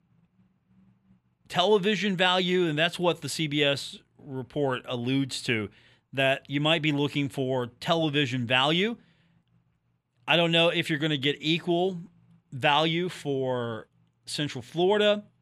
Television value, and that's what the CBS report alludes to that you might be looking for television value. I don't know if you're going to get equal value for Central Florida,